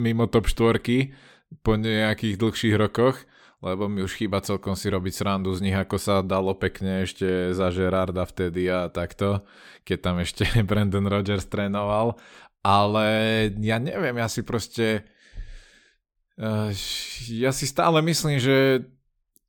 mimo top 4 po nejakých dlhších rokoch, lebo mi už chýba celkom si robiť srandu z nich, ako sa dalo pekne ešte za Gerarda vtedy a takto, keď tam ešte Brandon Rogers trénoval. Ale ja neviem, ja si proste... Ja si stále myslím, že